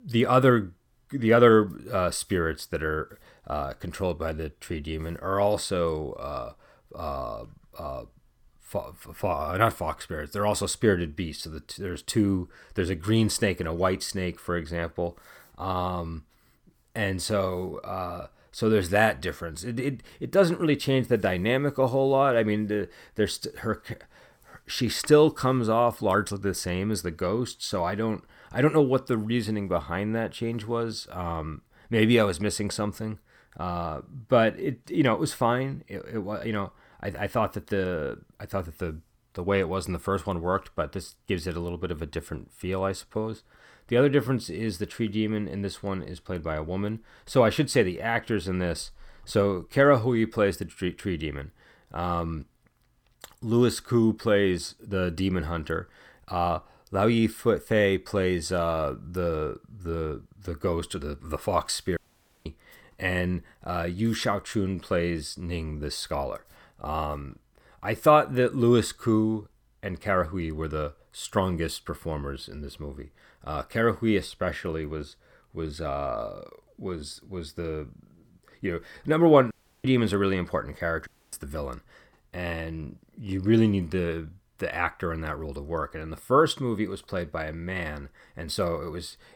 the other the other uh, spirits that are uh, controlled by the tree demon are also uh uh uh Fo- fo- fo- not fox spirits, they're also spirited beasts, so the t- there's two, there's a green snake and a white snake, for example, um, and so, uh, so there's that difference, it, it, it doesn't really change the dynamic a whole lot, I mean, the, there's, st- her, her, she still comes off largely the same as the ghost, so I don't, I don't know what the reasoning behind that change was, um, maybe I was missing something, uh, but it, you know, it was fine, it was, it, you know. I, th- I thought that, the, I thought that the, the way it was in the first one worked, but this gives it a little bit of a different feel, I suppose. The other difference is the tree demon in this one is played by a woman. So I should say the actors in this. So Kara Hui plays the tree, tree demon. Um, Louis Ku plays the demon hunter. Uh, Lao Yi Fei plays uh, the, the, the ghost or the, the fox spirit, And uh, Yu Shao Chun plays Ning, the scholar. Um, I thought that Louis Koo and Karahui were the strongest performers in this movie. Uh, Karahui especially was, was, uh, was, was the, you know, number one, tree demon is a really important character it's the villain and you really need the, the actor in that role to work. And in the first movie it was played by a man. And so it was,